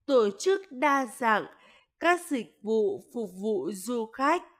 tổ chức đa dạng các dịch vụ phục vụ du khách